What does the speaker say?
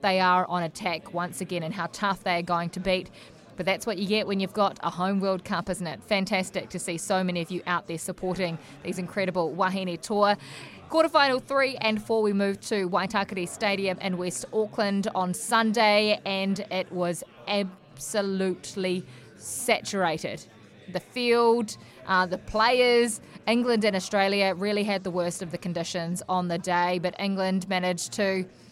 they are on attack once again and how tough they are going to beat. But that's what you get when you've got a home World Cup, isn't it? Fantastic to see so many of you out there supporting these incredible Wahine Tour. Quarterfinal three and four, we moved to Waitakere Stadium in West Auckland on Sunday, and it was absolutely saturated. The field, uh, the players. England and Australia really had the worst of the conditions on the day, but England managed to